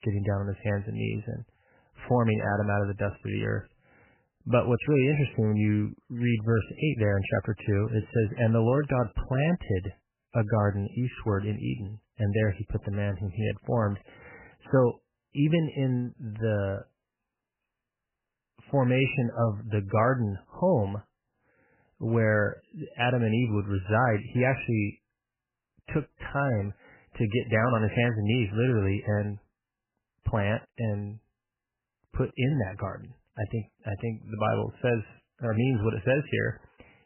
getting down on his hands and knees and forming Adam out of the dust of the earth. But what's really interesting when you read verse 8 there in chapter 2, it says, and the Lord God planted a garden eastward in eden and there he put the man whom he had formed so even in the formation of the garden home where adam and eve would reside he actually took time to get down on his hands and knees literally and plant and put in that garden i think i think the bible says or means what it says here